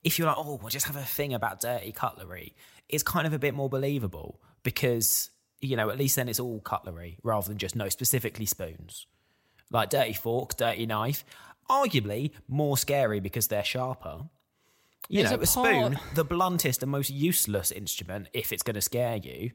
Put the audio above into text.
if you're like, oh, we'll just have a thing about dirty cutlery, it's kind of a bit more believable because, you know, at least then it's all cutlery rather than just, no, specifically spoons. Like, dirty fork, dirty knife, arguably more scary because they're sharper. You know, a, a part- spoon, the bluntest and most useless instrument if it's going to scare you